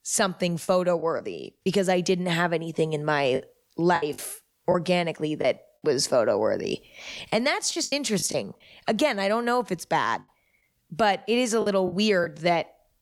Something photo worthy because I didn't have anything in my life organically that was photo worthy, and that's just interesting. Again, I don't know if it's bad, but it is a little weird that